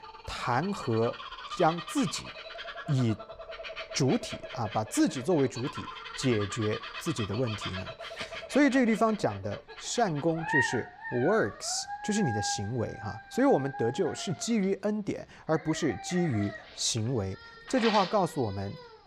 ，谈何将自己以主体啊，把自己作为主体解决自己的问题呢？所以这个地方讲的善功就是 works，就是你的行为哈、啊。所以我们得救是基于恩典，而不是基于行为。这句话告诉我们。